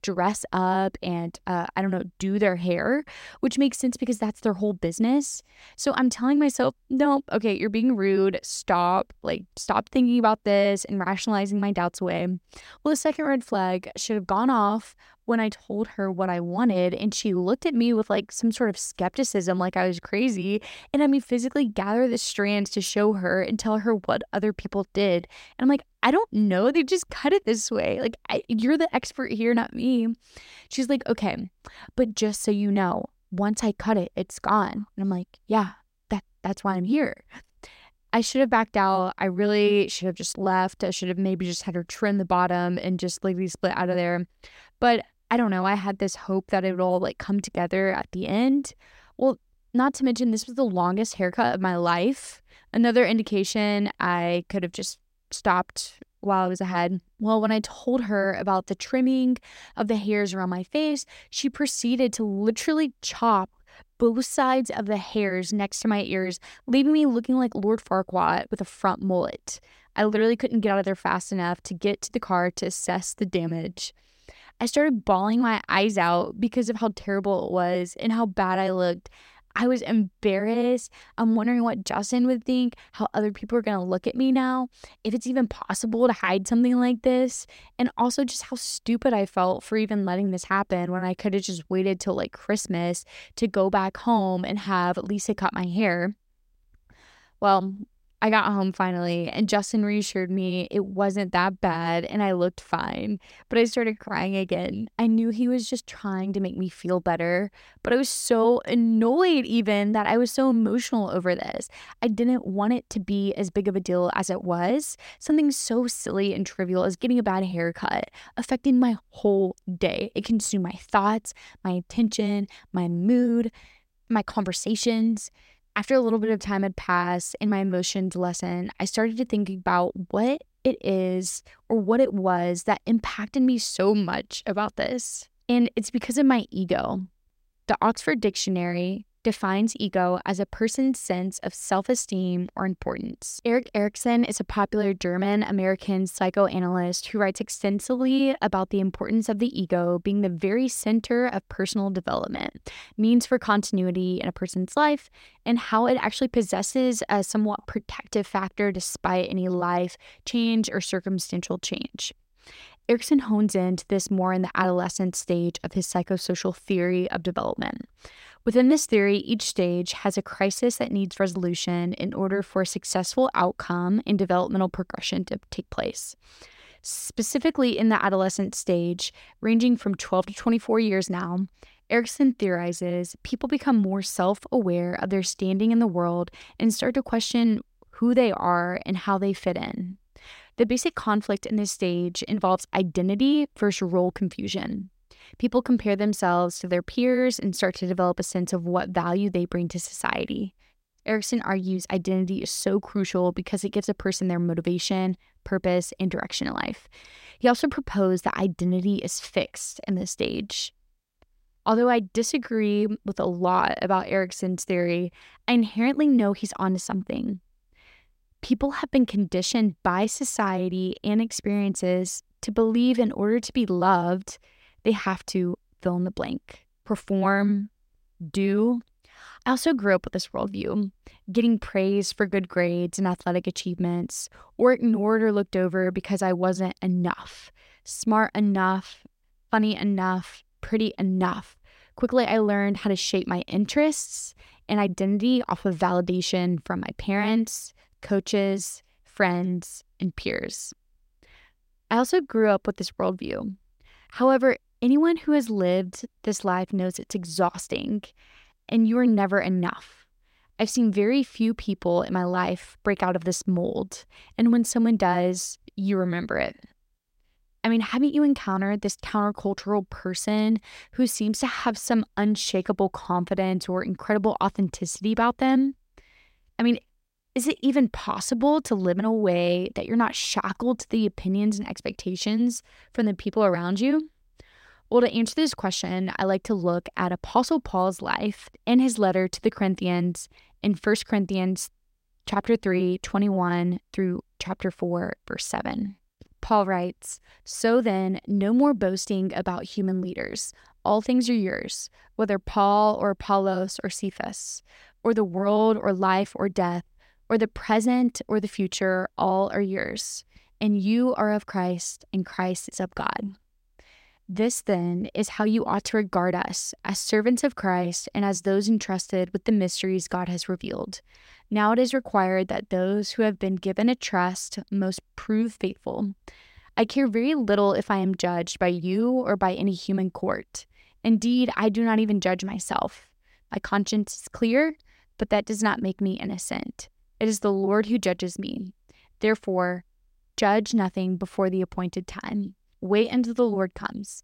dress up and, uh, I don't know, do their hair, which makes sense because that's their whole business. So I'm telling myself, nope, okay, you're being rude. Stop, like, stop thinking about this and rationalizing my doubts away. Well, the second red flag should have gone off. When I told her what I wanted, and she looked at me with like some sort of skepticism, like I was crazy. And I mean, physically gather the strands to show her and tell her what other people did. And I'm like, I don't know. They just cut it this way. Like, I, you're the expert here, not me. She's like, okay, but just so you know, once I cut it, it's gone. And I'm like, yeah, that, that's why I'm here. I should have backed out. I really should have just left. I should have maybe just had her trim the bottom and just like these split out of there. But I don't know. I had this hope that it would all like come together at the end. Well, not to mention this was the longest haircut of my life. Another indication I could have just stopped while I was ahead. Well, when I told her about the trimming of the hairs around my face, she proceeded to literally chop both sides of the hairs next to my ears, leaving me looking like Lord Farquaad with a front mullet. I literally couldn't get out of there fast enough to get to the car to assess the damage. I started bawling my eyes out because of how terrible it was and how bad I looked. I was embarrassed. I'm wondering what Justin would think, how other people are going to look at me now, if it's even possible to hide something like this, and also just how stupid I felt for even letting this happen when I could have just waited till like Christmas to go back home and have Lisa cut my hair. Well, I got home finally, and Justin reassured me it wasn't that bad and I looked fine, but I started crying again. I knew he was just trying to make me feel better, but I was so annoyed even that I was so emotional over this. I didn't want it to be as big of a deal as it was. Something so silly and trivial as getting a bad haircut affecting my whole day. It consumed my thoughts, my attention, my mood, my conversations. After a little bit of time had passed in my emotions lesson, I started to think about what it is or what it was that impacted me so much about this. And it's because of my ego. The Oxford Dictionary. Defines ego as a person's sense of self esteem or importance. Eric Erickson is a popular German American psychoanalyst who writes extensively about the importance of the ego being the very center of personal development, means for continuity in a person's life, and how it actually possesses a somewhat protective factor despite any life change or circumstantial change. Erickson hones into this more in the adolescent stage of his psychosocial theory of development. Within this theory, each stage has a crisis that needs resolution in order for a successful outcome and developmental progression to take place. Specifically, in the adolescent stage, ranging from 12 to 24 years now, Erickson theorizes people become more self aware of their standing in the world and start to question who they are and how they fit in. The basic conflict in this stage involves identity versus role confusion. People compare themselves to their peers and start to develop a sense of what value they bring to society. Erickson argues identity is so crucial because it gives a person their motivation, purpose, and direction in life. He also proposed that identity is fixed in this stage. Although I disagree with a lot about Erickson's theory, I inherently know he's onto something. People have been conditioned by society and experiences to believe in order to be loved they have to fill in the blank. perform. do. i also grew up with this worldview. getting praise for good grades and athletic achievements or ignored or looked over because i wasn't enough. smart enough. funny enough. pretty enough. quickly i learned how to shape my interests and identity off of validation from my parents, coaches, friends, and peers. i also grew up with this worldview. however, Anyone who has lived this life knows it's exhausting and you are never enough. I've seen very few people in my life break out of this mold, and when someone does, you remember it. I mean, haven't you encountered this countercultural person who seems to have some unshakable confidence or incredible authenticity about them? I mean, is it even possible to live in a way that you're not shackled to the opinions and expectations from the people around you? Well, to answer this question, I like to look at Apostle Paul's life in his letter to the Corinthians in 1 Corinthians chapter three, twenty-one through chapter four, verse seven. Paul writes, So then, no more boasting about human leaders. All things are yours, whether Paul or Apollos or Cephas, or the world or life or death, or the present or the future, all are yours, and you are of Christ, and Christ is of God. This then is how you ought to regard us as servants of Christ and as those entrusted with the mysteries God has revealed. Now it is required that those who have been given a trust most prove faithful. I care very little if I am judged by you or by any human court. Indeed, I do not even judge myself. My conscience is clear, but that does not make me innocent. It is the Lord who judges me. Therefore, judge nothing before the appointed time. Wait until the Lord comes.